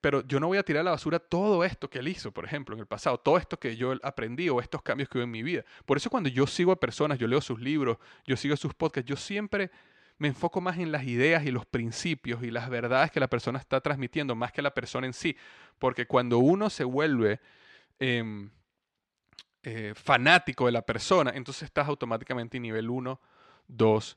pero yo no voy a tirar a la basura todo esto que él hizo, por ejemplo, en el pasado, todo esto que yo aprendí o estos cambios que hubo en mi vida. Por eso cuando yo sigo a personas, yo leo sus libros, yo sigo sus podcasts, yo siempre me enfoco más en las ideas y los principios y las verdades que la persona está transmitiendo, más que la persona en sí. Porque cuando uno se vuelve eh, eh, fanático de la persona, entonces estás automáticamente en nivel 1, 2